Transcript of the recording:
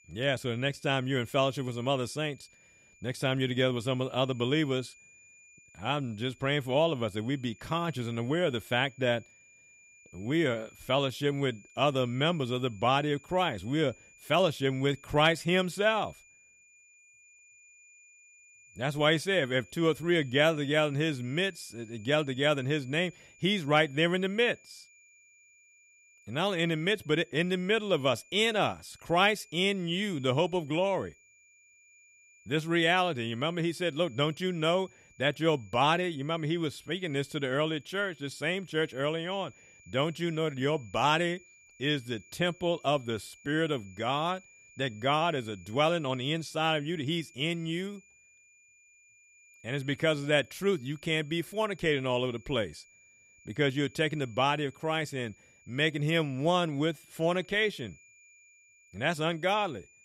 Yeah. So the next time you're in fellowship with some other saints. Next time you're together with some other believers, I'm just praying for all of us that we be conscious and aware of the fact that we are fellowshipping with other members of the body of Christ. We are fellowshipping with Christ himself. That's why he said if two or three are gathered together in his midst, gathered together in his name, he's right there in the midst. And not only in the midst, but in the middle of us, in us. Christ in you, the hope of glory. This reality, you remember he said, Look, don't you know that your body, you remember he was speaking this to the early church, the same church early on. Don't you know that your body is the temple of the Spirit of God? That God is a dwelling on the inside of you, that He's in you? And it's because of that truth, you can't be fornicating all over the place because you're taking the body of Christ and making Him one with fornication. And that's ungodly.